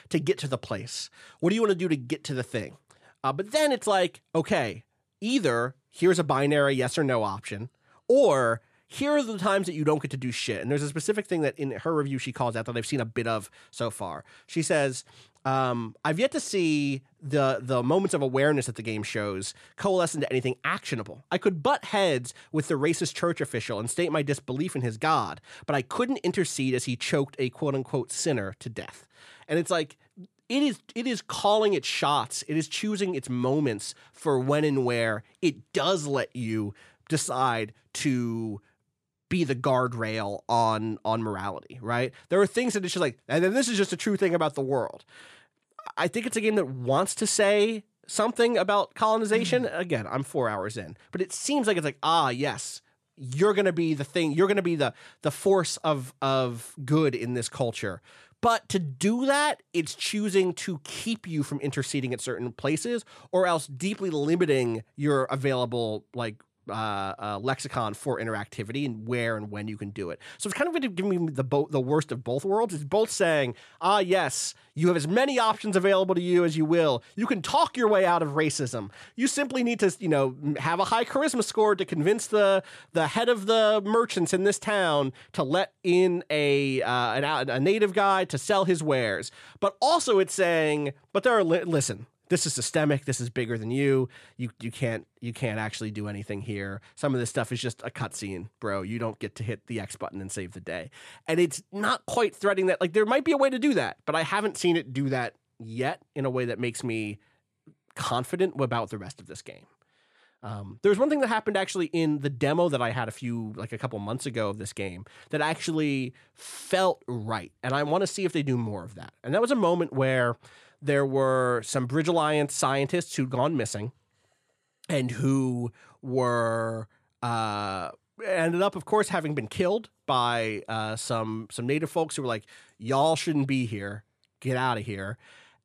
to get to the place? What do you want to do to get to the thing? Uh, but then it's like, okay, either here's a binary yes or no option, or here are the times that you don't get to do shit, and there's a specific thing that in her review she calls out that I've seen a bit of so far. She says, um, "I've yet to see the the moments of awareness that the game shows coalesce into anything actionable. I could butt heads with the racist church official and state my disbelief in his god, but I couldn't intercede as he choked a quote unquote sinner to death." And it's like it is it is calling its shots. It is choosing its moments for when and where it does let you decide to be the guardrail on, on morality right there are things that it's just like and then this is just a true thing about the world i think it's a game that wants to say something about colonization again i'm four hours in but it seems like it's like ah yes you're gonna be the thing you're gonna be the the force of of good in this culture but to do that it's choosing to keep you from interceding at certain places or else deeply limiting your available like uh, uh, lexicon for interactivity and where and when you can do it. So it's kind of giving me the bo- the worst of both worlds. It's both saying, Ah, yes, you have as many options available to you as you will. You can talk your way out of racism. You simply need to, you know, have a high charisma score to convince the the head of the merchants in this town to let in a uh, an, a native guy to sell his wares. But also, it's saying, but there are li- listen. This is systemic. This is bigger than you. You, you, can't, you can't actually do anything here. Some of this stuff is just a cutscene, bro. You don't get to hit the X button and save the day. And it's not quite threading that. Like, there might be a way to do that, but I haven't seen it do that yet in a way that makes me confident about the rest of this game. Um, there was one thing that happened actually in the demo that I had a few, like a couple months ago of this game that actually felt right. And I want to see if they do more of that. And that was a moment where there were some bridge alliance scientists who'd gone missing and who were uh, ended up of course having been killed by uh, some, some native folks who were like y'all shouldn't be here get out of here